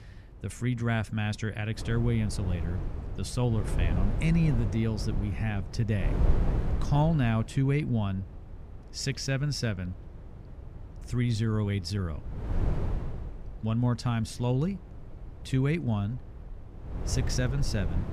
the free draft master attic stairway insulator, the solar fan, on any of the deals that we have today, call now 281 677 3080. One more time, slowly 281 677